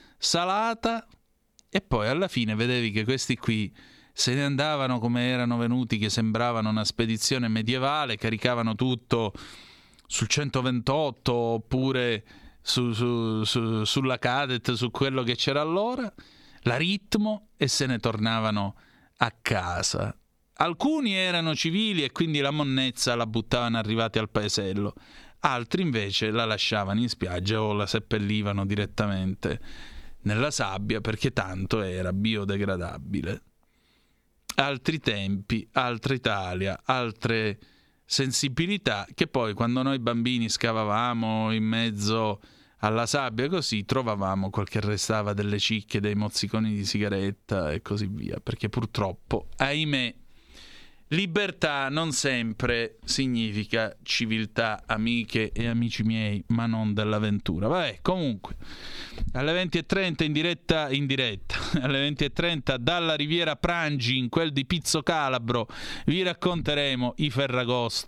salata, e poi alla fine vedevi che questi qui se ne andavano come erano venuti, che sembravano una spedizione medievale, caricavano tutto sul 128 oppure su, su, su, sulla cadet, su quello che c'era allora. La ritmo e se ne tornavano a casa. Alcuni erano civili e quindi la monnezza la buttavano arrivati al paesello, altri invece la lasciavano in spiaggia o la seppellivano direttamente nella sabbia perché tanto era biodegradabile. Altri tempi, altra Italia, altre sensibilità. Che poi quando noi bambini scavavamo in mezzo alla sabbia, così trovavamo quel che restava, delle cicche, dei mozziconi di sigaretta e così via. Perché purtroppo, ahimè, libertà non sempre significa civiltà, amiche e amici miei, ma non dell'avventura. Vabbè, comunque alle 20.30 in diretta, in diretta alle 20:30, dalla Riviera Prangi, in quel di Pizzo Calabro. Vi racconteremo il